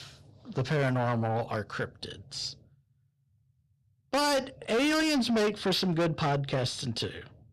the paranormal are cryptids. But aliens make for some good podcasting too.